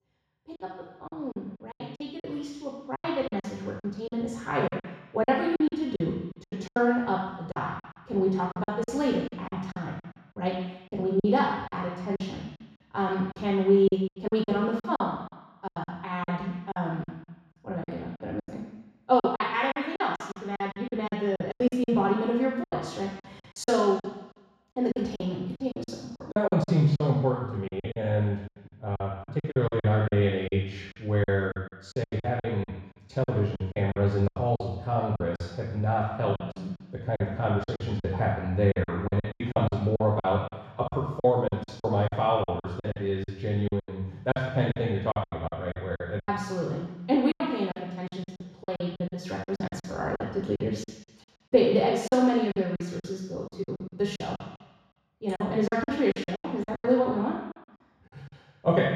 Pick up the phone, right? Take it at least to a private message where containment is higher. Whatever you need to do to turn up the dial. Can we talk about this later? Add time, right? Can we meet up? Add attention. Um, can we? Can we get on the phone? Uh, add. Um, what am I thinking about that I'm missing? Oh, a- add everything else. You can add. You can add the at least the embodiment of your voice, right? So, and the containment. Containment is so important. That one seems so important to me, and. Uh, particularly in our day and age where say having television cameras in the halls of congress have not helped mm. the kind of conversations that happen there when it becomes more about a performance for my followers than it is genuine that's the kind of thing you're talking about right where it- absolutely and we don't pay enough attention to the plague that this represents for our elected leaders they, they, so many of their resources go to the show you know and is our country a show is that really what we want Okay,